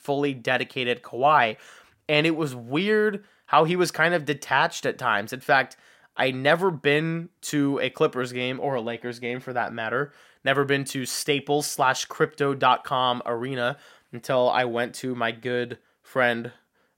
fully dedicated Kawhi. And it was weird how he was kind of detached at times. In fact, I never been to a Clippers game or a Lakers game for that matter, never been to Staples slash crypto.com arena until I went to my good friend.